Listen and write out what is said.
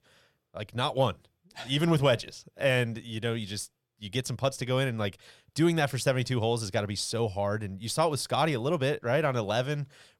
like not one, even with wedges, and you know you just you get some putts to go in, and like doing that for seventy two holes has got to be so hard. And you saw it with Scotty a little bit, right on eleven,